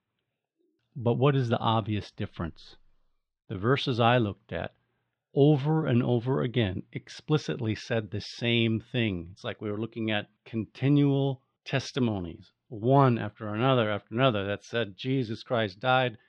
But what is the obvious difference? The verses I looked at over and over again explicitly said the same thing. It's like we were looking at continual testimonies, one after another after another, that said, Jesus Christ died,